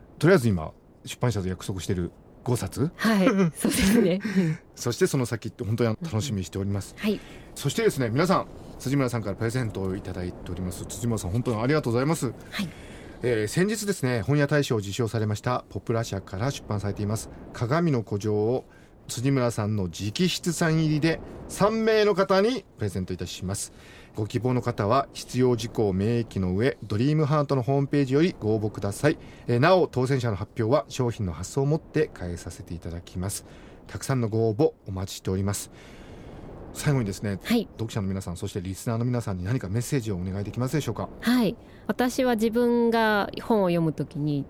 ん。とりあえず今出版社と約束している。五冊。はい、そうですね。そしてその先って本当に楽しみにしております 、はい。そしてですね。皆さん。辻村さんからプレゼントをいただいております。辻村さん、本当にありがとうございます。はいえー、先日ですね、本屋大賞を受賞されましたポプラ社から出版されています。鏡の古城を辻村さんの直筆さん入りで3名の方にプレゼントいたします。ご希望の方は、必要事項、免疫の上、ドリームハートのホームページよりご応募ください。えー、なお、当選者の発表は商品の発送をもって変えさせていただきます。たくさんのご応募お待ちしております。最後にですね、はい、読者の皆さんそしてリスナーの皆さんに何かメッセージをお願いできますでしょうかはい私は自分が本を読むときに